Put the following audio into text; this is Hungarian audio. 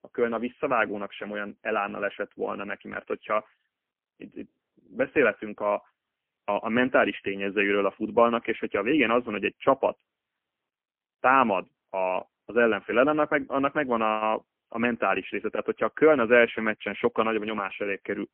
a köln a visszavágónak sem olyan elánnal esett volna neki, mert hogyha beszélhetünk a, a, a, mentális tényezőről a futballnak, és hogyha a végén az van, hogy egy csapat támad a, az ellenfél annak, meg, annak megvan a, a mentális része. Tehát, hogyha a Köln az első meccsen sokkal nagyobb nyomás elé kerül,